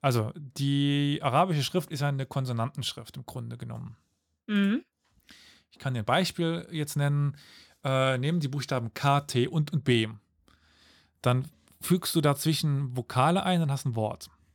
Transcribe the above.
Also, die arabische Schrift ist eine Konsonantenschrift im Grunde genommen. Mhm. Ich kann dir ein Beispiel jetzt nennen. Äh, nehmen die Buchstaben K, T und, und B. Dann fügst du dazwischen Vokale ein, dann hast du ein Wort.